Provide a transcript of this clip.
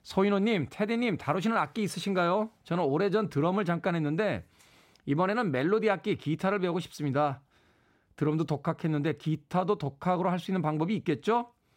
소인호님, 테디님, 다루시는 악기 있으신가요? 저는 오래 전 드럼을 잠깐 했는데 이번에는 멜로디 악기 기타를 배우고 싶습니다. 드럼도 독학했는데 기타도 독학으로 할수 있는 방법이